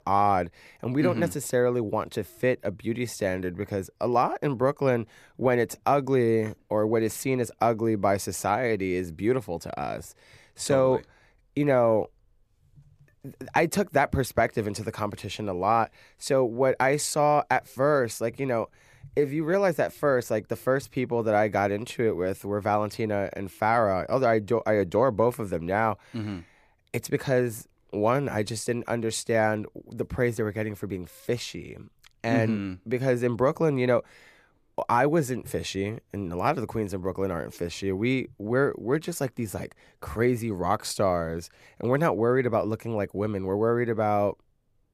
odd. And we mm-hmm. don't necessarily want to fit a beauty standard because a lot in Brooklyn, when it's ugly or what is seen as ugly by society is beautiful to us. So, totally. you know, I took that perspective into the competition a lot. So, what I saw at first, like, you know, if you realize that first like the first people that i got into it with were valentina and farah although i do- I adore both of them now mm-hmm. it's because one i just didn't understand the praise they were getting for being fishy and mm-hmm. because in brooklyn you know i wasn't fishy and a lot of the queens in brooklyn aren't fishy We we're we're just like these like crazy rock stars and we're not worried about looking like women we're worried about